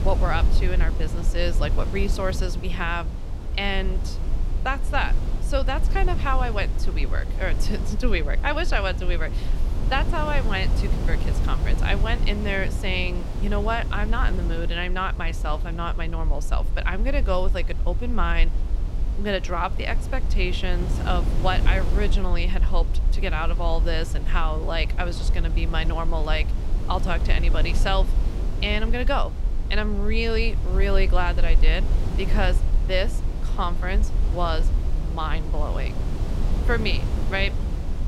What we're up to in our businesses, like what resources we have. And that's that. So that's kind of how I went to WeWork or to to WeWork. I wish I went to WeWork. That's how I went to Convert Kids Conference. I went in there saying, you know what? I'm not in the mood and I'm not myself. I'm not my normal self, but I'm going to go with like an open mind. I'm going to drop the expectations of what I originally had hoped to get out of all this and how like I was just going to be my normal, like I'll talk to anybody self. And I'm going to go. And I'm really, really glad that I did because this conference was mind blowing, for me. Right?